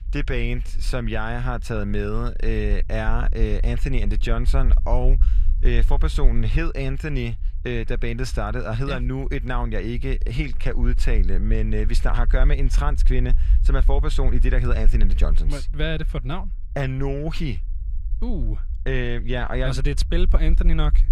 det band, som jeg har taget med, er Anthony Anthony Johnson. Og forpersonen hed Anthony, da bandet startede, og hedder ja. nu et navn, jeg ikke helt kan udtale. Men vi har at gøre med en transkvinde, som er forperson i det, der hedder Anthony Anthony Johnson. Hvad er det for et navn? Anohi. Uh. Øh, ja, og jeg, altså det er et spil på Anthony nok?